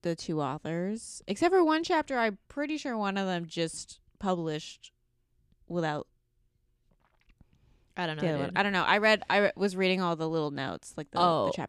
the two authors. Except for one chapter I'm pretty sure one of them just published without I don't know. I, I don't know. I read, I re- was reading all the little notes, like the, oh, the